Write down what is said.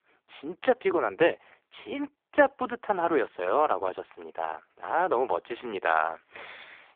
진짜 피곤한데, 진짜 뿌듯한 하루였어요. 라고 하셨습니다. 아, 너무 멋지십니다.